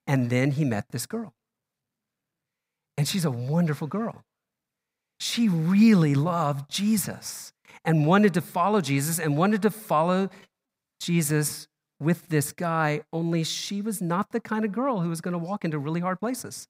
And then he met this girl. And she's a wonderful girl. She really loved Jesus and wanted to follow Jesus and wanted to follow Jesus with this guy, only she was not the kind of girl who was going to walk into really hard places.